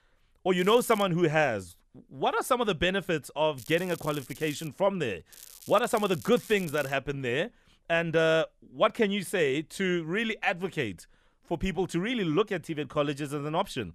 or you know someone who has what are some of the benefits of getting a qualification from there? What are some of the good things that happen there? And uh, what can you say to really advocate for people to really look at TVET colleges as an option?